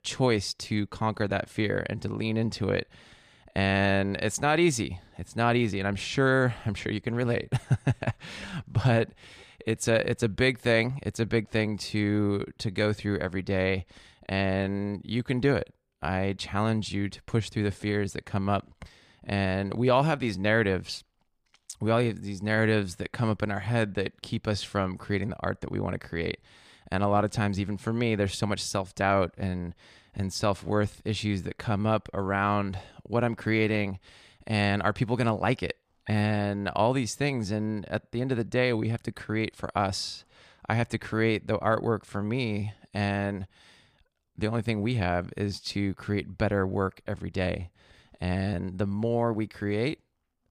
choice to conquer that fear and to lean into it. And it's not easy. It's not easy and I'm sure I'm sure you can relate. but it's a it's a big thing. It's a big thing to to go through every day and you can do it. I challenge you to push through the fears that come up. And we all have these narratives. We all have these narratives that come up in our head that keep us from creating the art that we want to create. And a lot of times even for me there's so much self-doubt and and self-worth issues that come up around what I'm creating and are people going to like it? And all these things and at the end of the day we have to create for us. I have to create the artwork for me and the only thing we have is to create better work every day, and the more we create,